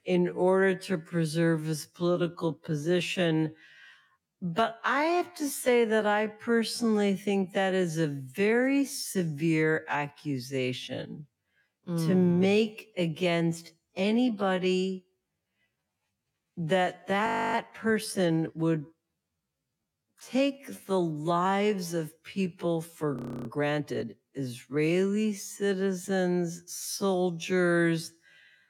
in order to preserve his political position. But I have to say that I personally think that is a very severe accusation to make against anybody that that person would take the lives of people for granted israeli citizens soldiers